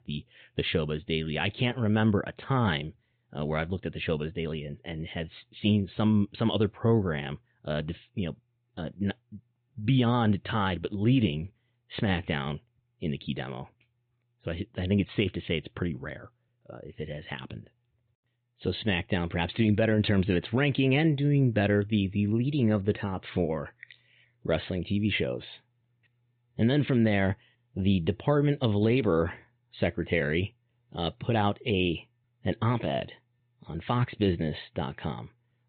the the showbiz daily. I can't remember a time uh, where I've looked at the showbiz daily and and have seen some some other program, uh, def, you know, uh, beyond tied but leading SmackDown in the key demo. So I, I think it's safe to say it's pretty rare uh, if it has happened. So SmackDown perhaps doing better in terms of its ranking and doing better the the leading of the top four wrestling TV shows. And then from there, the Department of Labor Secretary uh put out a an op ed on FoxBusiness.com